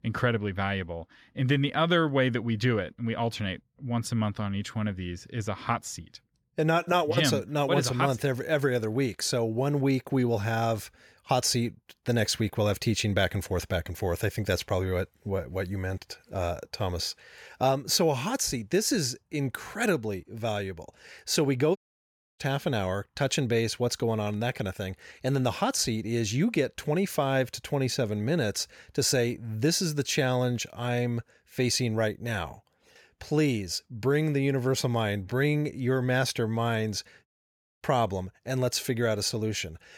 incredibly valuable. And then the other way that we do it, and we alternate once a month on each one of these, is a hot seat. And not, not once, Jim, a, not once a month, every, every other week. So one week we will have hot seat. The next week we'll have teaching back and forth, back and forth. I think that's probably what, what, what you meant, uh, Thomas. Um, so a hot seat, this is incredibly valuable. So we go first half an hour, touch and base, what's going on, that kind of thing. And then the hot seat is you get 25 to 27 minutes to say, this is the challenge I'm facing right now. Please bring the universal mind, bring your master minds problem, and let's figure out a solution.